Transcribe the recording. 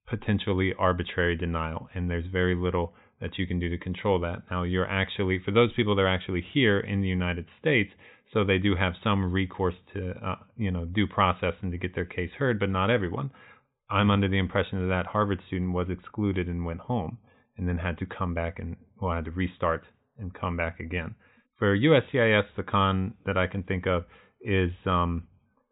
potentially arbitrary denial, and there's very little. That you can do to control that. Now, you're actually, for those people that are actually here in the United States, so they do have some recourse to, uh, you know, due process and to get their case heard, but not everyone. I'm under the impression that that Harvard student was excluded and went home and then had to come back and, well, I had to restart and come back again. For USCIS, the con that I can think of is um,